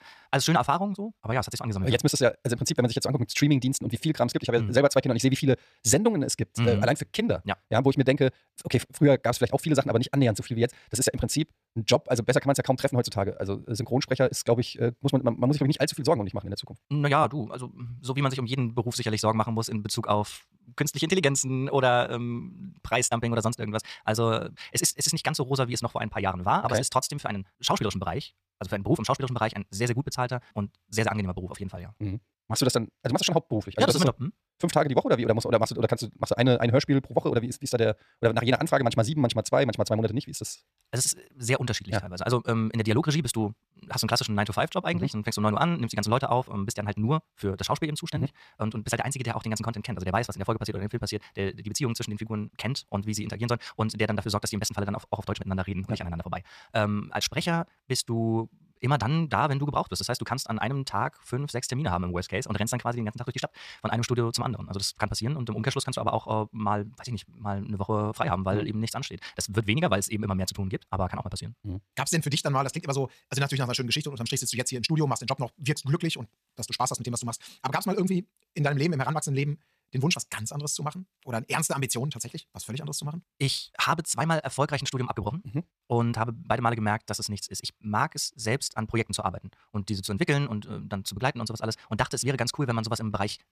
Also schöne Erfahrungen so. Aber ja, es hat sich so angesammelt. Aber ja. Jetzt müsste es ja, also im Prinzip, wenn man sich jetzt so anguckt mit Streaming-Diensten und wie viel Kram es gibt. Ich habe mhm. ja selber zwei Kinder und ich sehe, wie viele Sendungen es gibt, mhm. äh, allein für Kinder. Ja. Ja, wo ich mir denke, okay, früher gab es vielleicht auch viele Sachen, aber nicht annähernd so viel wie jetzt. Das ist ja im Prinzip. Ein Job, also besser kann man es ja kaum treffen heutzutage. Also Synchronsprecher ist, glaube ich, äh, muss man, man man muss sich glaube ich nicht allzu viel Sorgen um dich machen in der Zukunft. Na ja, du, also so wie man sich um jeden Beruf sicherlich Sorgen machen muss in Bezug auf künstliche Intelligenzen oder ähm, Preisdumping oder sonst irgendwas. Also es ist es ist nicht ganz so rosa wie es noch vor ein paar Jahren war, okay. aber es ist trotzdem für einen schauspielerischen Bereich also für einen Beruf im schauspielerischen Bereich ein sehr sehr gut bezahlter und sehr sehr angenehmer Beruf auf jeden Fall ja. Mhm. Machst du das dann? Also du machst du schon hauptberuflich? Also ja, das, das ist mein so Job. Hm? Fünf Tage die Woche oder wie? Oder musst oder machst du oder kannst du machst du eine ein Hörspiel pro Woche oder wie ist wie ist da der oder nach je nach Anfrage manchmal sieben manchmal zwei manchmal zwei, manchmal zwei Monate nicht wie ist das? Also es ist sehr unterschiedlich ja. teilweise. Also ähm, in der Dialogregie bist du Hast du einen klassischen 9-to-5-Job eigentlich, mhm. dann fängst du um 9 Uhr an, nimmst die ganzen Leute auf, bist dann halt nur für das Schauspiel eben zuständig mhm. und, und bist halt der Einzige, der auch den ganzen Content kennt. Also der weiß, was in der Folge passiert oder in dem Film passiert, der die Beziehungen zwischen den Figuren kennt und wie sie interagieren sollen und der dann dafür sorgt, dass die im besten Falle dann auch auf Deutsch miteinander reden und ja. nicht aneinander vorbei. Ähm, als Sprecher bist du Immer dann da, wenn du gebraucht wirst. Das heißt, du kannst an einem Tag fünf, sechs Termine haben im Worst-Case und rennst dann quasi den ganzen Tag durch die Stadt von einem Studio zum anderen. Also das kann passieren und im Umkehrschluss kannst du aber auch äh, mal, weiß ich nicht, mal eine Woche frei haben, weil mhm. eben nichts ansteht. Das wird weniger, weil es eben immer mehr zu tun gibt, aber kann auch mal passieren. Mhm. Gab es denn für dich dann mal, das klingt immer so. Also, natürlich, nach einer schönen Geschichte, und unterm Strich sitzt du jetzt hier im Studio, machst den Job noch, wirkst glücklich und dass du Spaß hast mit dem, was du machst. Aber gab es mal irgendwie in deinem Leben, im heranwachsenden Leben, den Wunsch, was ganz anderes zu machen? Oder eine ernste Ambitionen tatsächlich, was völlig anderes zu machen? Ich habe zweimal erfolgreich ein Studium abgebrochen mhm. und habe beide Male gemerkt, dass es nichts ist. Ich mag es, selbst an Projekten zu arbeiten. Und diese zu entwickeln und äh, dann zu begleiten und sowas alles und dachte, es wäre ganz cool, wenn man sowas im Bereich